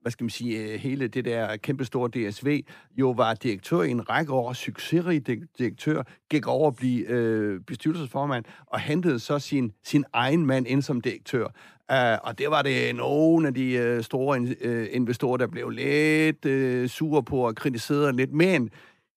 hvad skal man sige, Hele det der kæmpestore DSV, jo var direktør i en række år, succesrig direktør, gik over at blive øh, bestyrelsesformand og hentede så sin, sin egen mand ind som direktør. Uh, og det var det nogle af de øh, store øh, investorer, der blev lidt øh, sure på og kritiserede lidt. Men